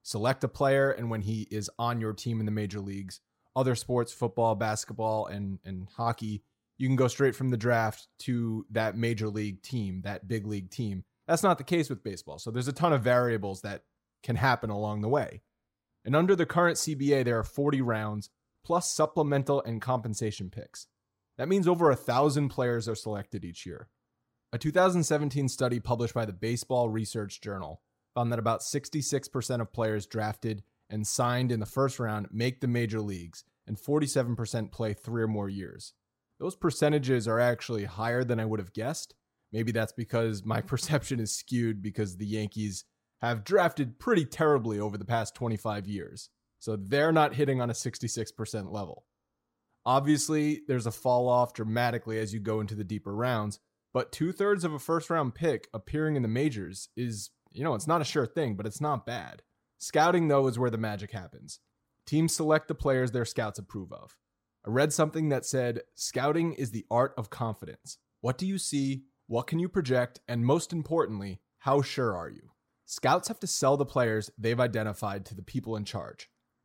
select a player and when he is on your team in the major leagues other sports football basketball and, and hockey you can go straight from the draft to that major league team that big league team that's not the case with baseball so there's a ton of variables that can happen along the way and under the current cba there are 40 rounds plus supplemental and compensation picks that means over a thousand players are selected each year a 2017 study published by the Baseball Research Journal found that about 66% of players drafted and signed in the first round make the major leagues and 47% play 3 or more years. Those percentages are actually higher than I would have guessed. Maybe that's because my perception is skewed because the Yankees have drafted pretty terribly over the past 25 years, so they're not hitting on a 66% level. Obviously, there's a fall off dramatically as you go into the deeper rounds. But two thirds of a first round pick appearing in the majors is, you know, it's not a sure thing, but it's not bad. Scouting, though, is where the magic happens. Teams select the players their scouts approve of. I read something that said Scouting is the art of confidence. What do you see? What can you project? And most importantly, how sure are you? Scouts have to sell the players they've identified to the people in charge,